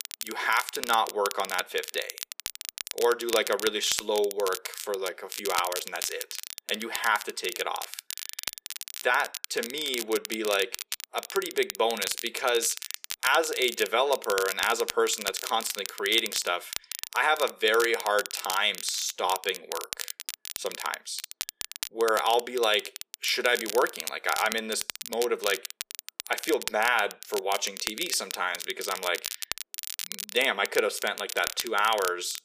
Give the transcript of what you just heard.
you have to not work on that fifth day, or do like a really slow work for like a few hours and that's it, and you have to take it off." That to me would be like a pretty big bonus because as a developer and as a person that's constantly creating stuff, I have a very hard time stopping work sometimes where I'll be like, should I be working? Like I'm in this mode of like, I feel bad for watching TV sometimes because I'm like, damn, I could have spent like that two hours,